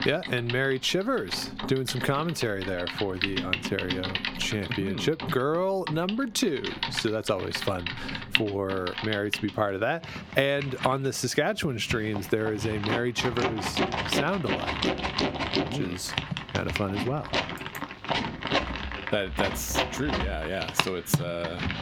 Yeah, and Mary Chivers doing some commentary there for the Ontario Championship, mm-hmm. girl number two. So that's always fun for Mary to be part of that. And on the Saskatchewan streams, there is a Mary Chivers sound alike, mm-hmm. which is kind of fun as well. That that's true. Yeah, yeah. So it's uh,